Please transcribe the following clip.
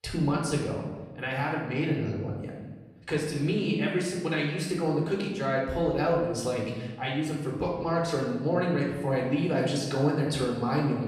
two months ago. And I haven't made another one yet. Because to me, every when I used to go in the cookie jar, I'd pull it out and it was like I use them for bookmarks or in the morning right before I leave, I would just go in there to remind me,